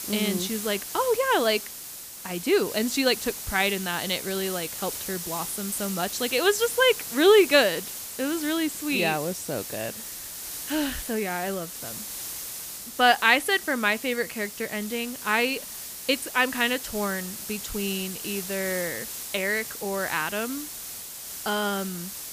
Mm-hmm. And she was like, oh yeah, like I do. And she like took pride in that and it really like helped her blossom so much. Like it was just like really good. It was really sweet. Yeah, it was so good. so yeah, I loved them. But I said for my favorite character ending, I it's I'm kind of torn between either Eric or Adam. Um